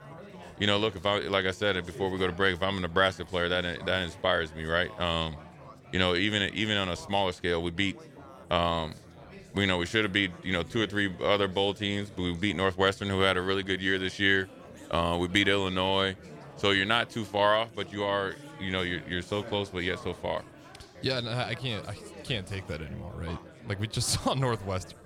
you know, look if I like I said before we go to break, if I'm a Nebraska player, that that inspires me, right? Um, you know, even even on a smaller scale, we beat um we know, we should have beat, you know, two or three other bowl teams, but we beat Northwestern who had a really good year this year. Uh we beat Illinois. So you're not too far off, but you are you know, you're, you're so close, but yet so far. Yeah, and no, I can't I can't take that anymore, right? Like we just saw Northwestern.